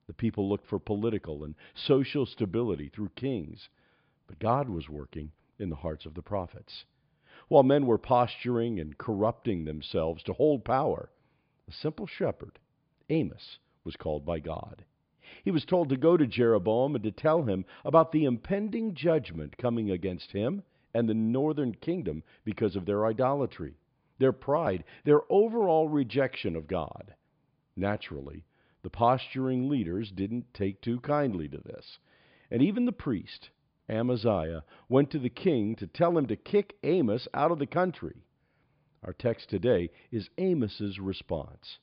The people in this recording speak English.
The people looked for political and social stability through kings, but God was working in the hearts of the prophets. While men were posturing and corrupting themselves to hold power, a simple shepherd, Amos, was called by God. He was told to go to Jeroboam and to tell him about the impending judgment coming against him and the northern kingdom because of their idolatry, their pride, their overall rejection of God. Naturally, the posturing leaders didn't take too kindly to this, and even the priest, Amaziah went to the king to tell him to kick Amos out of the country. Our text today is Amos' response.